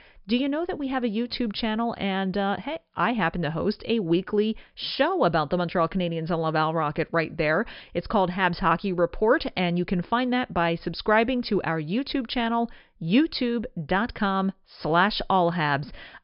do you know that we have a YouTube channel, and uh, hey, I happen to host a weekly show about the Montreal Canadiens and Laval Rocket right there. It's called Habs Hockey Report, and you can find that by subscribing to our YouTube channel, YouTube.com/allhabs.